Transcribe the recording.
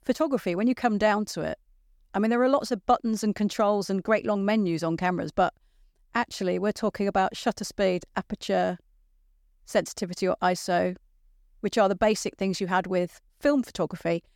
photography, when you come down to it, I mean, there are lots of buttons and controls and great long menus on cameras, but actually, we're talking about shutter speed, aperture, sensitivity or ISO, which are the basic things you had with film photography,